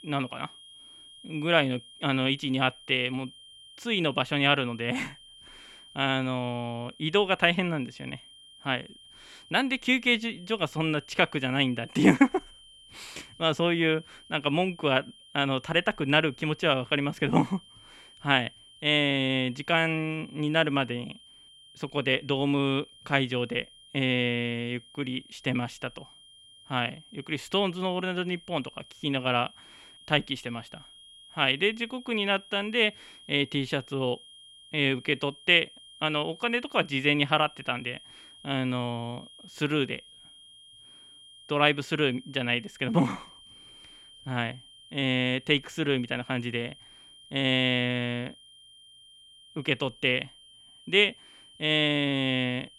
なのかなぐらいの,あの位置にあって、もう、ついの場所にあるので 、あのー、移動が大変なんですよね。はい。なんで休憩所がそんな近くじゃないんだっていう 、そういうなんか文句は垂れたくなる気持ちは分かりますけど 、はい。そこでドーム会場で、えー、ゆっくりしてましたと。はいゆっくりストーンズのオールナイトニッポンとか聞きながら待機してました。はいで、時刻になったんで、えー、T シャツを、えー、受け取ってあのお金とかは事前に払ってたんで、あのー、スルーでドライブスルーじゃないですけども はい、えー、テイクスルーみたいな感じで、えー、受け取ってでえー